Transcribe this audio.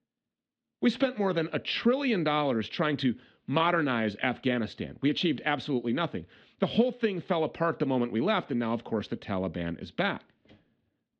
We spent more than a trillion dollars trying to modernize Afghanistan. We achieved absolutely nothing. The whole thing fell apart the moment we left, and now, of course, the Taliban is back.